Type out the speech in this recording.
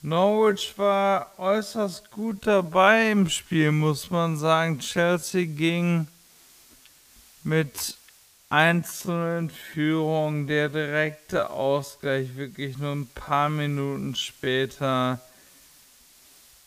Norwich war äußerst gut dabei im Spiel, muss man sagen. Chelsea ging. Mit einzelnen Führungen, der direkte Ausgleich wirklich nur ein paar Minuten später.